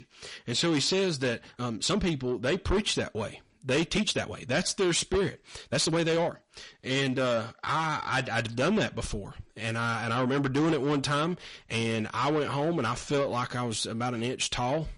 And so he says that um, some people, they preach that way. They teach that way. That's their spirit. That's the way they are. And uh, I, I'd, I'd done that before. And I, and I remember doing it one time. And I went home and I felt like I was about an inch tall.